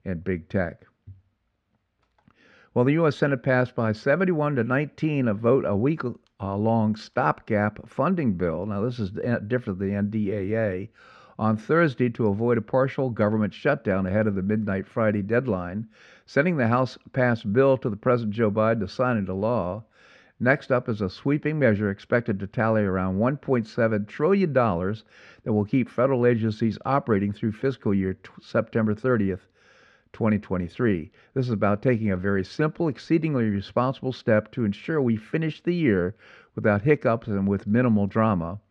and big tech. Well, the U.S. Senate passed by 71 to 19 a vote a week long stopgap funding bill. Now, this is different than the NDAA. On Thursday to avoid a partial government shutdown ahead of the midnight Friday deadline, sending the House-passed bill to the president Joe Biden to sign into law, next up is a sweeping measure expected to tally around 1.7 trillion dollars that will keep federal agencies operating through fiscal year t- September 30th, 2023. This is about taking a very simple, exceedingly responsible step to ensure we finish the year without hiccups and with minimal drama.